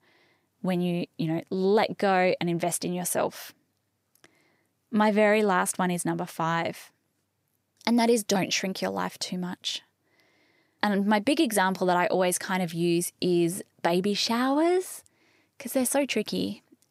when you, you know, let go and invest in yourself my very last one is number five and that is don't shrink your life too much and my big example that i always kind of use is baby showers because they're so tricky